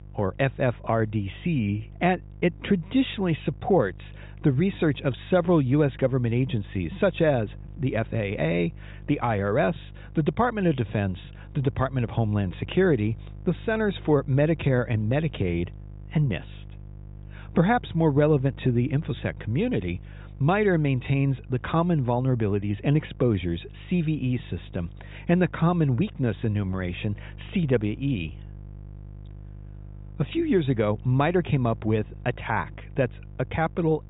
or FFRDC at it traditionally supports the research of several US government agencies such as the FAA, the IRS, the Department of Defense, the Department of Homeland Security, the Centers for Medicare and Medicaid, and NIST. Perhaps more relevant to the infosec community, MITRE maintains the Common Vulnerabilities and Exposures CVE system and the Common Weakness Enumeration CWE a few years ago mitre came up with attack that's a capital